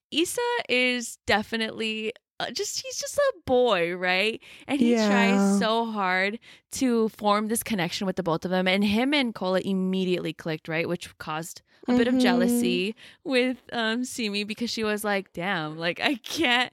Isa is definitely just, he's just a boy, right? And he yeah. tries so hard to form this connection with the both of them. And him and Cola immediately clicked, right? Which caused a mm-hmm. bit of jealousy with um Simi because she was like, damn, like, I can't,